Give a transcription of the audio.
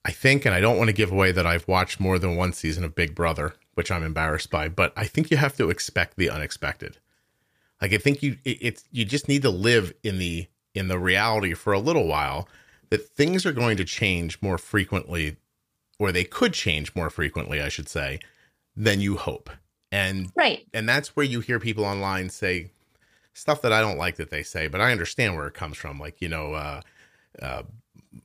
i think and i don't want to give away that i've watched more than one season of big brother which i'm embarrassed by but i think you have to expect the unexpected like I think you, it, it's you just need to live in the in the reality for a little while that things are going to change more frequently, or they could change more frequently, I should say, than you hope. And right, and that's where you hear people online say stuff that I don't like that they say, but I understand where it comes from. Like you know, uh, uh,